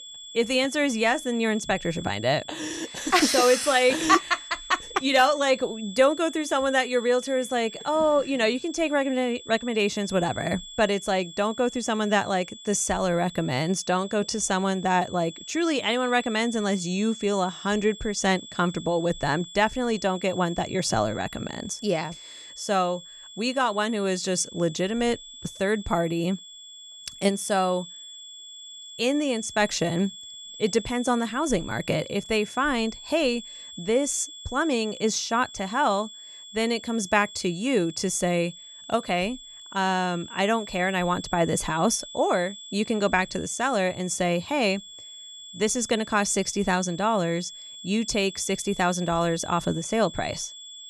if the answer is yes, then your inspector should find it. so it's like. You know, like don't go through someone that your realtor is like, "Oh, you know, you can take recommend- recommendations whatever." But it's like don't go through someone that like the seller recommends. Don't go to someone that like truly anyone recommends unless you feel 100% comfortable with them. Definitely don't get one that your seller recommends. Yeah. So, we got one who is just legitimate third party. And so in the inspection, it depends on the housing market. If they find, hey, this plumbing is shot to hell, then it comes back to you to say, okay, um, I don't care and I want to buy this house. Or you can go back to the seller and say, hey, this is going to cost $60,000. You take $60,000 off of the sale price.